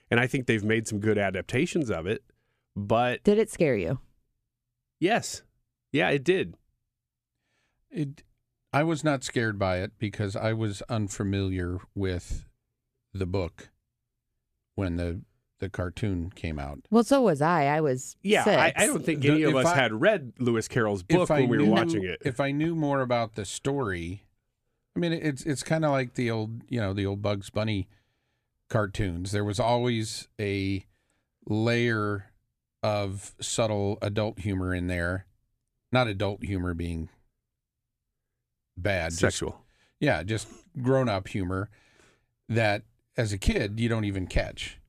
and I think they've made some good adaptations of it, but did it scare you? Yes, yeah it did. It, I was not scared by it because I was unfamiliar with the book when the the cartoon came out. Well, so was I I was yeah I, I don't think the, any of I, us had read Lewis Carroll's book if if when I we knew, were watching it. If I knew more about the story, I mean it's it's kind of like the old you know the old Bugs Bunny cartoons there was always a layer of subtle adult humor in there not adult humor being bad sexual just, yeah just grown up humor that as a kid you don't even catch